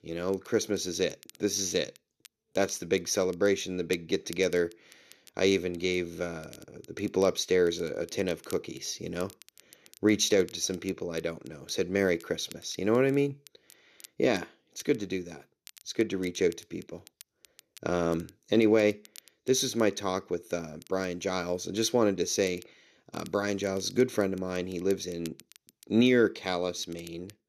You know, Christmas is it. This is it. That's the big celebration, the big get together. I even gave uh, the people upstairs a, a tin of cookies, you know. Reached out to some people I don't know. Said, Merry Christmas. You know what I mean? Yeah, it's good to do that. It's good to reach out to people. Um Anyway, this is my talk with uh, Brian Giles. I just wanted to say, uh, Brian Giles is a good friend of mine. He lives in near Calais, Maine